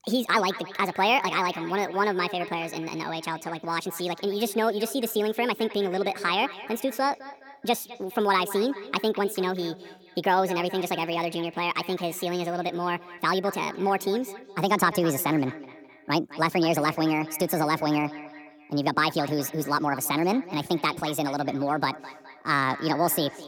he's, I like the, as a player, like I like him. One of the, one of my favorite players in, in the OHL to like watch and see, like, and you just know, you just see the ceiling for him. I think being a little bit higher than Stutzler, just from what I've seen. I think once, you know, he he grows and everything, just like every other junior player, I think his ceiling is a little bit more valuable to more teams. I think on top two, he's a centerman, right? Lefrenier is a left winger, Stutzler's a left winger. And you've got Byfield, who's, who's a lot more of a centerman. And I think that plays in a little bit more. But, uh, you know, we'll see.